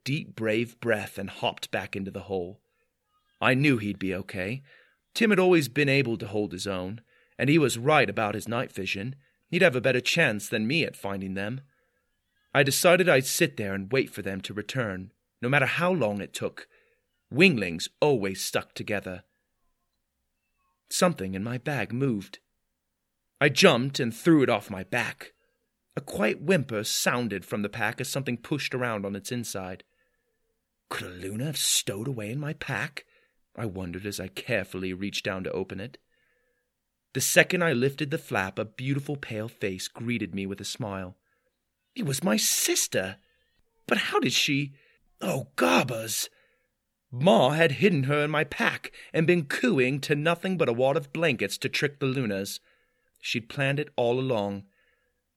deep, brave breath and hopped back into the hole. I knew he'd be okay. Tim had always been able to hold his own, and he was right about his night vision. He'd have a better chance than me at finding them. I decided I'd sit there and wait for them to return, no matter how long it took. Winglings always stuck together. Something in my bag moved. I jumped and threw it off my back. A quiet whimper sounded from the pack as something pushed around on its inside. Could a Luna have stowed away in my pack? I wondered as I carefully reached down to open it. The second I lifted the flap, a beautiful pale face greeted me with a smile. It was my sister! But how did she. Oh, garbas! Ma had hidden her in my pack and been cooing to nothing but a wad of blankets to trick the Lunas. She'd planned it all along.